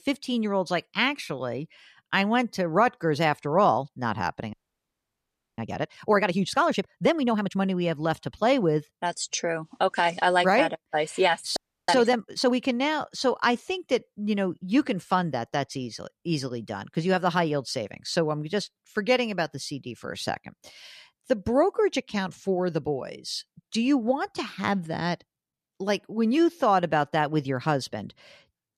15 year old's like actually I went to Rutgers. After all, not happening. I get it. Or I got a huge scholarship. Then we know how much money we have left to play with. That's true. Okay, I like right? that advice. Yes. That so then, sense. so we can now. So I think that you know you can fund that. That's easily easily done because you have the high yield savings. So I'm just forgetting about the CD for a second. The brokerage account for the boys. Do you want to have that? Like when you thought about that with your husband